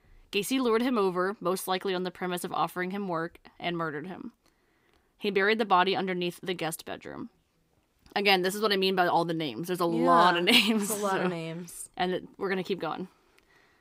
Gacy lured him over, most likely on the premise of offering him work, and murdered him he buried the body underneath the guest bedroom again this is what i mean by all the names there's a yeah, lot of names a so, lot of names and it, we're gonna keep going